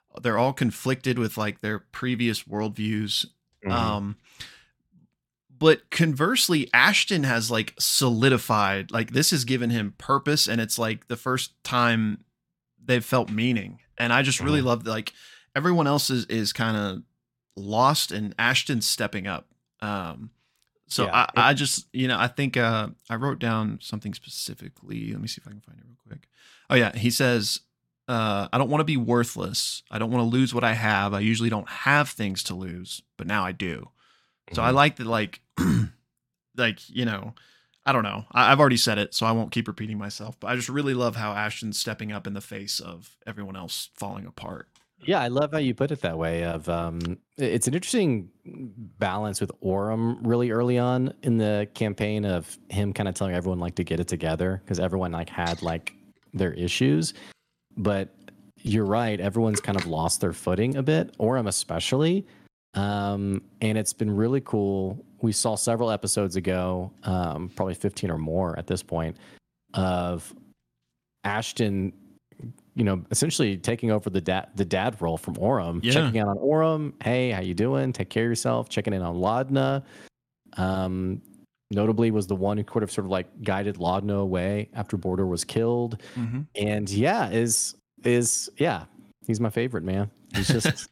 They're all conflicted with like their previous worldviews. Mm-hmm. Um, but conversely, Ashton has like solidified, like this has given him purpose, and it's like the first time they've felt meaning. And I just really mm-hmm. love the, like everyone else is is kind of lost, and Ashton's stepping up. Um so yeah. I, I just you know I think uh, I wrote down something specifically. Let me see if I can find it real quick. Oh yeah, he says uh, I don't want to be worthless. I don't want to lose what I have. I usually don't have things to lose, but now I do. Mm-hmm. So I like that. Like, like you know, I don't know. I, I've already said it, so I won't keep repeating myself. But I just really love how Ashton's stepping up in the face of everyone else falling apart yeah i love how you put it that way of um, it's an interesting balance with orum really early on in the campaign of him kind of telling everyone like to get it together because everyone like had like their issues but you're right everyone's kind of lost their footing a bit orum especially um, and it's been really cool we saw several episodes ago um, probably 15 or more at this point of ashton you know essentially taking over the dad the dad role from orum yeah. checking out on Aurum. hey how you doing take care of yourself checking in on Ladna um notably was the one who could sort have of sort of like guided lodna away after border was killed mm-hmm. and yeah is is yeah he's my favorite man he's